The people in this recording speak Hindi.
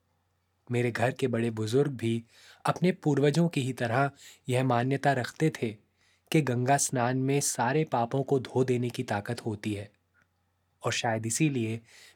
मेरे घर के बड़े बुजुर्ग भी अपने पूर्वजों की ही तरह यह मान्यता रखते थे कि गंगा स्नान में सारे पापों को धो देने की ताकत होती है और शायद इसीलिए